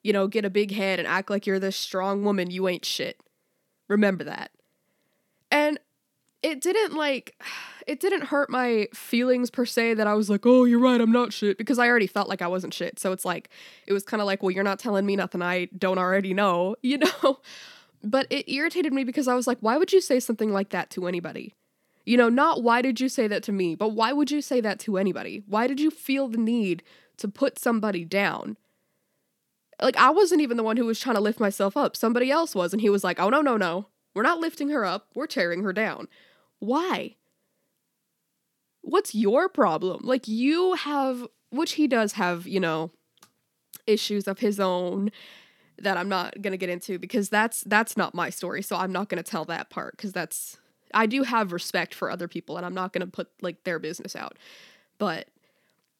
you know, get a big head and act like you're this strong woman. You ain't shit. Remember that. And. It didn't like it didn't hurt my feelings per se that I was like, "Oh, you're right, I'm not shit" because I already felt like I wasn't shit. So it's like it was kind of like, "Well, you're not telling me nothing I don't already know," you know. but it irritated me because I was like, "Why would you say something like that to anybody?" You know, not, "Why did you say that to me?" But, "Why would you say that to anybody?" Why did you feel the need to put somebody down? Like I wasn't even the one who was trying to lift myself up. Somebody else was, and he was like, "Oh no, no, no. We're not lifting her up. We're tearing her down." Why? What's your problem? Like you have which he does have, you know, issues of his own that I'm not going to get into because that's that's not my story, so I'm not going to tell that part cuz that's I do have respect for other people and I'm not going to put like their business out. But